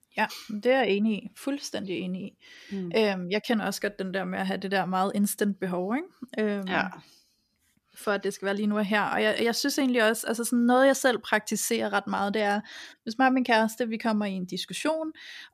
Ja, det er jeg enig. I. Fuldstændig enig. I. Mm. Øhm, jeg kender også godt den der med at have det der meget instant behov, ikke? Øhm, Ja for at det skal være lige nu og her Og jeg, jeg synes egentlig også Altså sådan noget jeg selv praktiserer ret meget Det er, hvis mig og min kæreste vi kommer i en diskussion